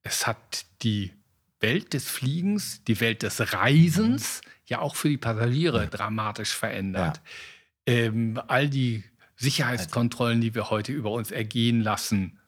es hat die Welt des Fliegens, die Welt des Reisens, mhm. ja auch für die Passagiere mhm. dramatisch verändert. Ja. Ähm, all die Sicherheitskontrollen, die wir heute über uns ergehen lassen,